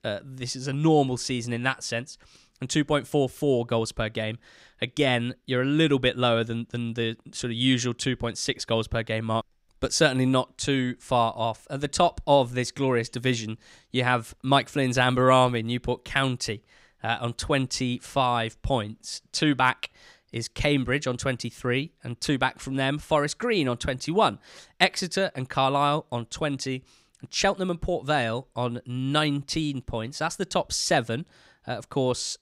this is a normal season in that sense and 2.44 goals per game. Again, you're a little bit lower than than the sort of usual 2.6 goals per game mark, but certainly not too far off. At the top of this glorious division, you have Mike Flynn's Amber Army, in Newport County, uh, on 25 points. Two back is Cambridge on 23, and two back from them, Forest Green on 21. Exeter and Carlisle on 20, and Cheltenham and Port Vale on 19 points. That's the top seven. Uh, of course,